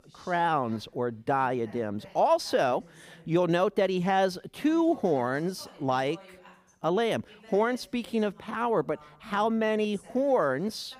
crowns or diadems. Also, you'll note that he has two horns like a lamb. Horns speaking of power, but how many horns